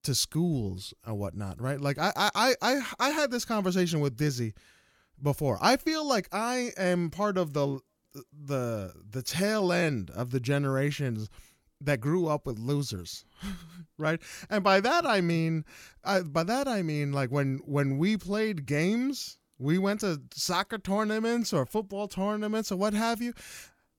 to schools and whatnot, right? Like I, I, I, I, I had this conversation with Dizzy before. I feel like I am part of the the the tail end of the generations that grew up with losers right and by that i mean uh, by that i mean like when when we played games we went to soccer tournaments or football tournaments or what have you